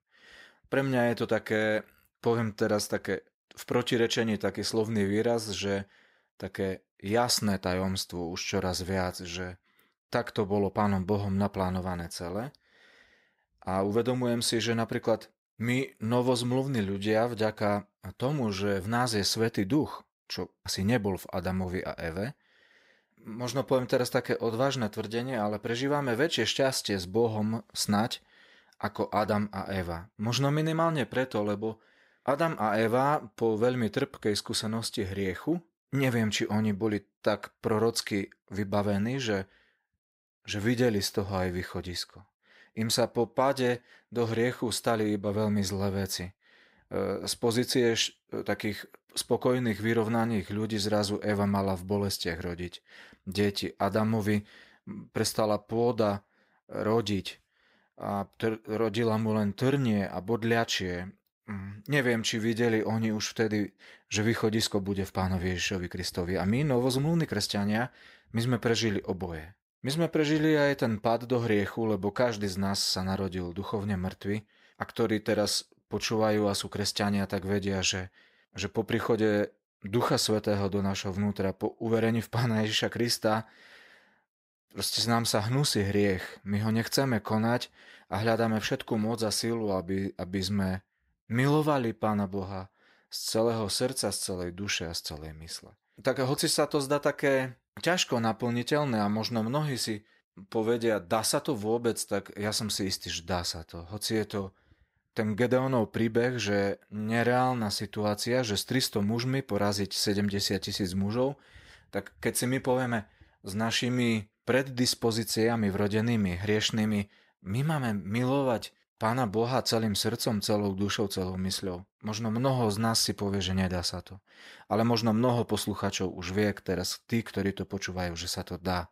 Pre mňa je to také, poviem teraz, také, v protirečení taký slovný výraz, že také jasné tajomstvo už čoraz viac, že takto bolo pánom Bohom naplánované celé. A uvedomujem si, že napríklad my, novozmluvní ľudia, vďaka tomu, že v nás je svetý duch, čo asi nebol v Adamovi a Eve, možno poviem teraz také odvážne tvrdenie, ale prežívame väčšie šťastie s Bohom snať ako Adam a Eva. Možno minimálne preto, lebo Adam a Eva po veľmi trpkej skúsenosti hriechu, neviem, či oni boli tak prorocky vybavení, že, že videli z toho aj východisko. Im sa po páde do hriechu stali iba veľmi zlé veci. Z pozície takých spokojných vyrovnaných ľudí zrazu Eva mala v bolestiach rodiť. Deti Adamovi prestala pôda rodiť a tr- rodila mu len trnie a bodľačie. Neviem, či videli oni už vtedy, že východisko bude v Pánovi Ježišovi Kristovi. A my, novozmluvní kresťania, my sme prežili oboje. My sme prežili aj ten pad do hriechu, lebo každý z nás sa narodil duchovne mŕtvy a ktorí teraz počúvajú a sú kresťania, tak vedia, že že po príchode Ducha Svetého do nášho vnútra, po uverení v Pána Ježiša Krista, proste znám nám sa hnusí hriech. My ho nechceme konať a hľadáme všetku moc a sílu, aby, aby sme milovali Pána Boha z celého srdca, z celej duše a z celej mysle. Tak hoci sa to zdá také ťažko naplniteľné a možno mnohí si povedia, dá sa to vôbec, tak ja som si istý, že dá sa to. Hoci je to ten Gedeonov príbeh, že nereálna situácia, že s 300 mužmi poraziť 70 tisíc mužov, tak keď si my povieme s našimi preddispozíciami vrodenými, hriešnými, my máme milovať Pána Boha celým srdcom, celou dušou, celou mysľou. Možno mnoho z nás si povie, že nedá sa to. Ale možno mnoho posluchačov už vie, teraz tí, ktorí to počúvajú, že sa to dá.